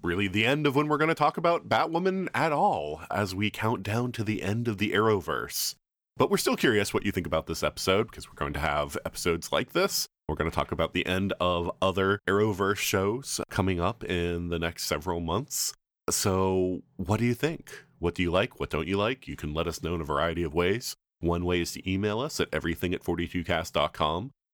really the end of when we're going to talk about Batwoman at all as we count down to the end of the Arrowverse. But we're still curious what you think about this episode because we're going to have episodes like this. We're going to talk about the end of other Arrowverse shows coming up in the next several months. So, what do you think? What do you like? What don't you like? You can let us know in a variety of ways. One way is to email us at everything42cast.com. at 42cast.com